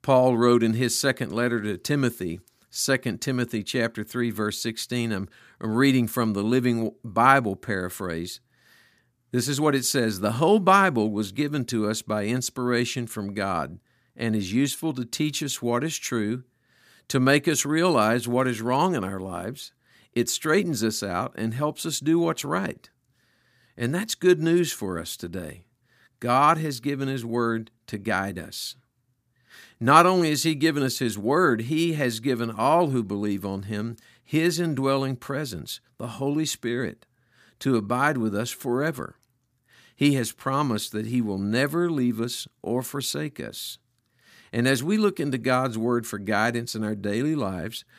Paul wrote in his second letter to Timothy, Second Timothy chapter three, verse 16. I'm reading from the Living Bible paraphrase. This is what it says, "The whole Bible was given to us by inspiration from God and is useful to teach us what is true, to make us realize what is wrong in our lives. It straightens us out and helps us do what's right. And that's good news for us today. God has given His word to guide us. Not only has He given us His Word, He has given all who believe on Him His indwelling presence, the Holy Spirit, to abide with us forever. He has promised that He will never leave us or forsake us. And as we look into God's Word for guidance in our daily lives,